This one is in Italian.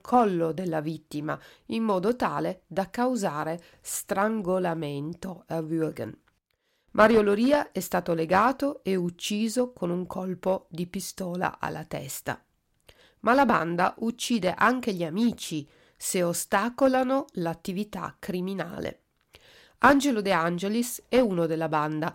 collo della vittima in modo tale da causare strangolamento a Würgen. Mario Loria è stato legato e ucciso con un colpo di pistola alla testa. Ma la banda uccide anche gli amici se ostacolano l'attività criminale. Angelo De Angelis è uno della banda